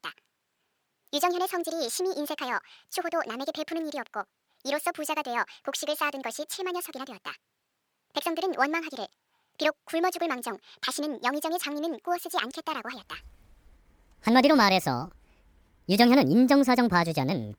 유정현의 성질이 심히 인색하여 추호도 남에게 베푸는 일이 없고. 이로써 부자가 되어 곡식을 쌓아둔 것이 7만여 석이나 되었다. 백성들은 원망하기를 비록 굶어 죽을 망정 다시는 영의정의 장리는 꾸어쓰지 않겠다라고 하였다. 한마디로 말해서 유정현은 인정사정 봐주지 않는